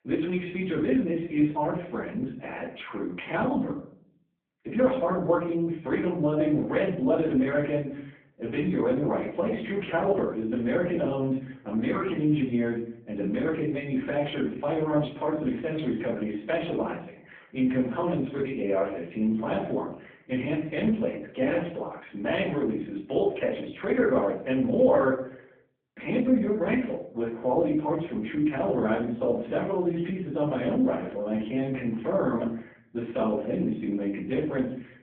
this week's feature business is our friends at true caliber if you're a hardworking freedom loving red-blooded american then you're in the right place. True Caliber is an American owned, American engineered, and American manufactured firearms, parts, and accessories company specializing in components for the AR 15 platform. Enhanced end plates, gas blocks, mag releases, bolt catches, trigger guards, and more pamper your rifle with quality parts from True Caliber. I've installed several of these pieces on my own rifle and I can confirm. The subtle things do make a difference,